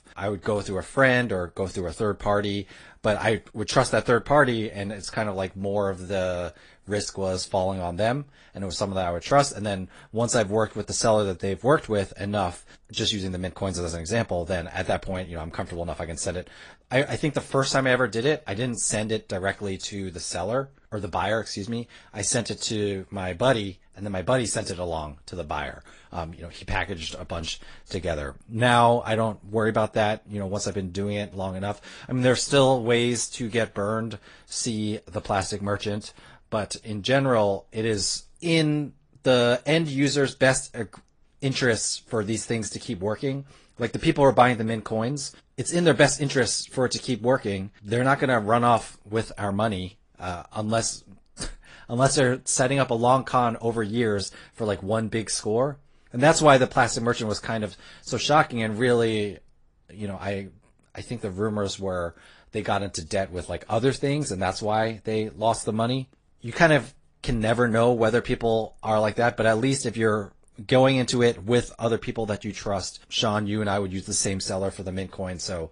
I would go through a friend or go through a third party, but I would trust that third party. And it's kind of like more of the risk was falling on them. And it was something that I would trust. And then once I've worked with the seller that they've worked with enough, just using the mint coins as an example, then at that point, you know, I'm comfortable enough, I can send it. I, I think the first time I ever did it, I didn't send it directly to the seller or the buyer, excuse me. I sent it to my buddy, and then my buddy sent it along to the buyer. Um, you know he packaged a bunch together now i don't worry about that you know once i've been doing it long enough i mean there are still ways to get burned see the plastic merchant but in general it is in the end user's best eg- interests for these things to keep working like the people who are buying the mint coins it's in their best interests for it to keep working they're not going to run off with our money uh, unless unless they're setting up a long con over years for like one big score and that's why the plastic merchant was kind of so shocking and really you know I I think the rumors were they got into debt with like other things and that's why they lost the money you kind of can never know whether people are like that but at least if you're going into it with other people that you trust Sean you and I would use the same seller for the mint coin so